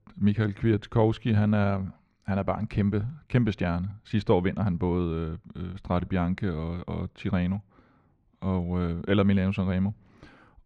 Mikael Kwiatkowski, han er han er bare en kæmpe kæmpe stjerne. Sidste år vinder han både Strade og og Tirreno og eller Milano-Sanremo.